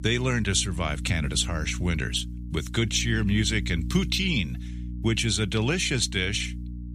They learn to survive Canada's harsh winters with good cheer, music, and poutine, which is a delicious